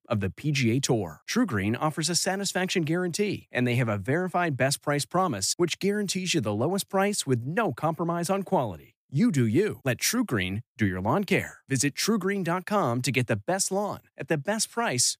of the PGA Tour. True green offers a satisfaction guarantee, and they have a verified best price promise, which guarantees you the lowest price with no compromise on quality. You do you. Let TrueGreen do your lawn care. Visit truegreen.com to get the best lawn at the best price